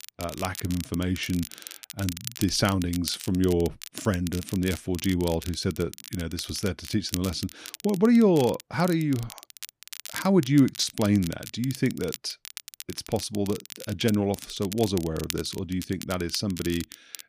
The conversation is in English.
uh, lack of information, and the soundings from your friend from the F four G world who said that you know this was there to teach them a lesson? What what are your how do you how would you explain that? Do you think that? it's possible that a general officer was aware of this or do you think that is somebody